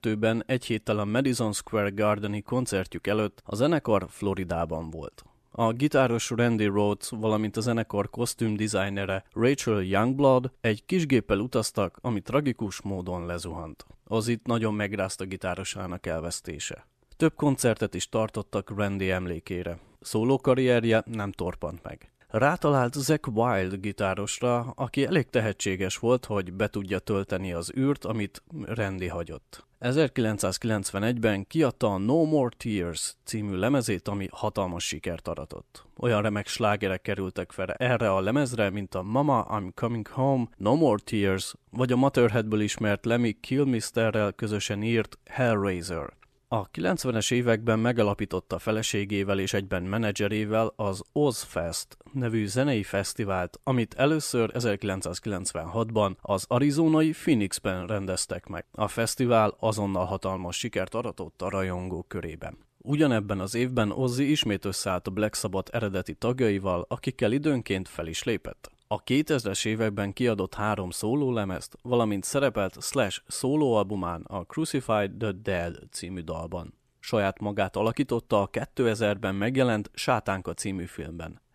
1982-ben egy héttel a Madison Square Garden-i koncertjük előtt a zenekar Floridában volt. A gitáros Randy Rhodes, valamint a zenekar kosztüm dizájnere Rachel Youngblood egy kis utaztak, ami tragikus módon lezuhant. Az itt nagyon megrázta gitárosának elvesztése. Több koncertet is tartottak Randy emlékére. Szóló karrierje nem torpant meg. Rátalált Zack Wild gitárosra, aki elég tehetséges volt, hogy be tudja tölteni az űrt, amit Randy hagyott. 1991-ben kiadta a No More Tears című lemezét, ami hatalmas sikert aratott. Olyan remek slágerek kerültek fel erre, erre a lemezre, mint a Mama I'm Coming Home, No More Tears, vagy a Matterheadből ismert lemi Kill Mister-rel közösen írt Hellraiser. A 90-es években megalapította feleségével és egyben menedzserével az OzFest nevű zenei fesztivált, amit először 1996-ban az arizonai Phoenixben rendeztek meg. A fesztivál azonnal hatalmas sikert aratott a rajongók körében. Ugyanebben az évben Ozzy ismét összeállt a Black Sabbath eredeti tagjaival, akikkel időnként fel is lépett. A 2000-es években kiadott három szóló valamint szerepelt Slash szólóalbumán a Crucified the Dead című dalban. Saját magát alakította a 2000-ben megjelent Sátánka című filmben.